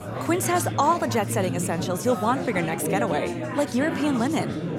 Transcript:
Quince has all the jet setting essentials you'll want for your next getaway, like European linen,